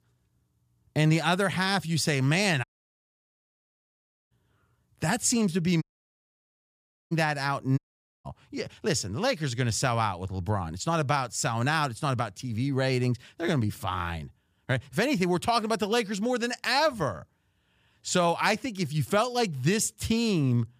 and the other half you say, man, That seems to be finding that out now. Yeah, listen, the Lakers are going to sell out with LeBron. It's not about selling out, it's not about TV ratings. They're going to be fine. Right? If anything, we're talking about the Lakers more than ever. So I think if you felt like this team